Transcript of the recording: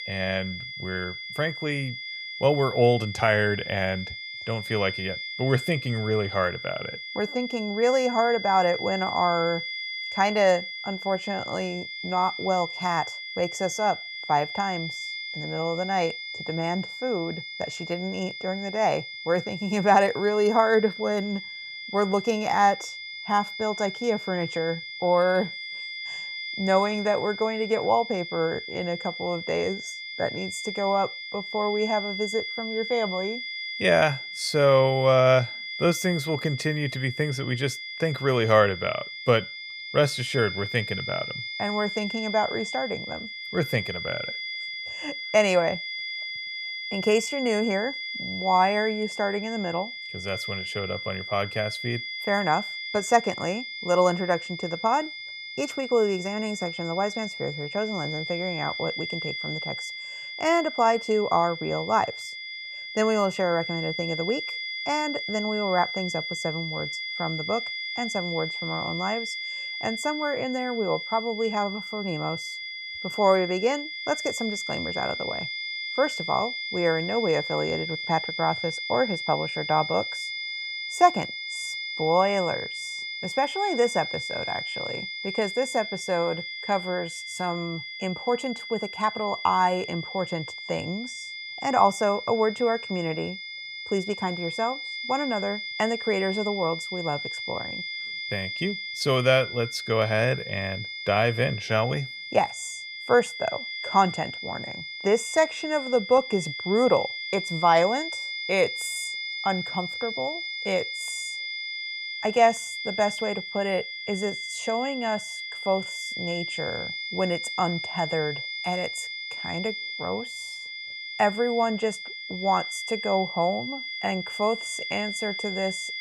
and we're frankly, well, we're old and tired and don't feel like it yet, but we're thinking really hard about it. We're thinking really hard about it when our kind of unfortunately not well cat wakes us up five times in the middle of the night to demand food that she didn't eat during the day. We're thinking about it really hard when we're looking at half built IKEA furniture or knowing that we're going to get wallpaper in a couple of days that needs to go up before we have a visit from your family. Yeah, so uh, those things will continue to be things that we just think really hard about. But rest assured, we're thinking about them, and we're thinking about restarting them. We're thinking about it. anyway, in case you're new here, why are you starting in the middle? Because that's when it showed up on your podcast feed. Fair enough. But secondly, little introduction to the pod. Each week, we'll be examining a section of the Wise Man's Fear through a chosen lens and figuring out what we can take from the text and apply to our real lives. Then we will share a recommended thing of the week, and then we will wrap things up with seven words from the book and seven words from our own lives. And somewhere in there, we will probably have a Nemos. Before we begin, let's get some disclaimers out of the way. First of all, we are in no way affiliated with Patrick Rothfuss or his publisher Daw Books. Second, spoilers, especially this episode, actually, because this episode covers some important with a capital I important things. And also, a word to our community. Please be kind to yourselves, one another, and the creators of the worlds we love exploring. Thank you. So, with that, let's go ahead and dive in, shall we? Yes. First, though, content warning. This section of the book is brutal. It's violent. It's uncomfortable. It's, I guess, the best way to put it is it's showing us Kvoth's nature when it's untethered and it's kind of gross. Everyone just wants to go home. And Quoth's answer to this